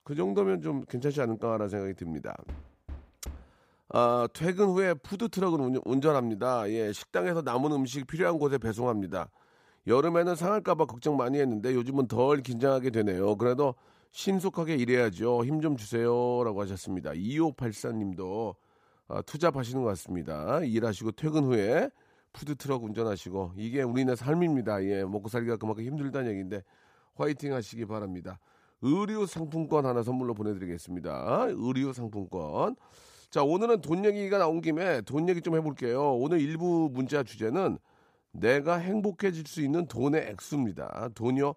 그 정도면 좀 괜찮지 않을까라는 생각이 듭니다. 어, 퇴근 후에 푸드트럭을 운전, 운전합니다. 예, 식당에서 남은 음식 필요한 곳에 배송합니다. 여름에는 상할까봐 걱정 많이 했는데 요즘은 덜 긴장하게 되네요. 그래도 신속하게 일해야죠. 힘좀 주세요. 라고 하셨습니다. 2584 님도 아, 투잡 하시는 것 같습니다. 일하시고 퇴근 후에 푸드트럭 운전하시고 이게 우리네 삶입니다. 예, 먹고 살기가 그만큼 힘들다는 얘기인데 화이팅 하시기 바랍니다. 의류 상품권 하나 선물로 보내드리겠습니다. 의류 상품권. 자 오늘은 돈 얘기가 나온 김에 돈 얘기 좀 해볼게요. 오늘 일부 문자 주제는 내가 행복해질 수 있는 돈의 액수입니다. 돈이요